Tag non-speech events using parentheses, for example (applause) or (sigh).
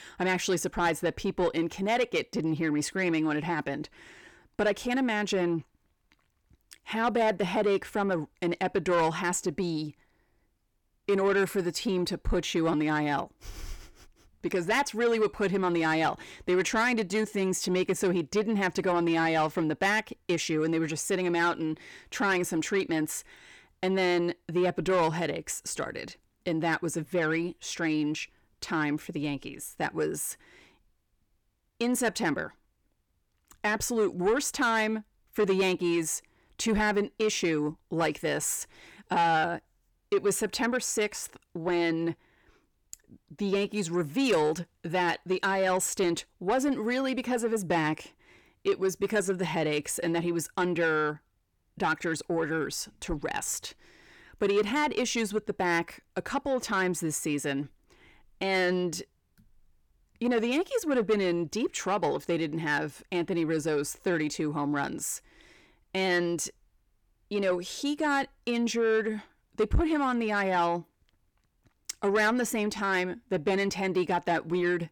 i'm actually surprised that people in connecticut didn't hear me screaming when it happened but i can't imagine how bad the headache from a, an epidural has to be in order for the team to put you on the il (laughs) Because that's really what put him on the IL. They were trying to do things to make it so he didn't have to go on the IL from the back issue, and they were just sitting him out and trying some treatments. And then the epidural headaches started. And that was a very strange time for the Yankees. That was in September. Absolute worst time for the Yankees to have an issue like this. Uh, it was September 6th when. The Yankees revealed that the IL stint wasn't really because of his back. It was because of the headaches and that he was under doctor's orders to rest. But he had had issues with the back a couple of times this season. And, you know, the Yankees would have been in deep trouble if they didn't have Anthony Rizzo's 32 home runs. And, you know, he got injured. They put him on the IL. Around the same time that Ben and got that weird